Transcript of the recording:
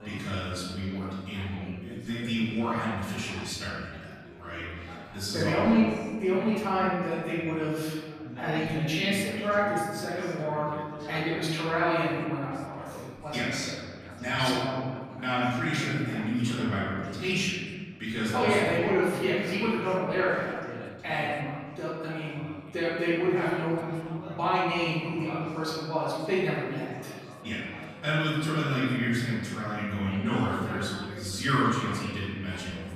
because we weren't in the the war hadn't officially started yet right this is yeah, the all- only the only time that they would have had even a chance to interact is the second war and it was Toralian who went up north. Wasn't yes. Uther. Yes. Now, so, now I'm pretty sure that they knew each other by reputation because that oh was, yeah, they would have yeah because he would have known Alaria and the, I mean they, they would have known by name who the other person was, but they'd never met. Yeah, and with and like you're saying with Toralian going north, there's zero chance he didn't mention